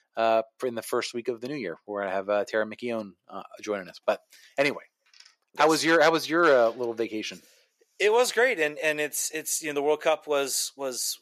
uh, for in the first week of the new year. We're going to have uh, Tara McKeown uh, joining us. But anyway, yes. how was your how was your uh, little vacation? It was great, and, and it's it's you know the World Cup was was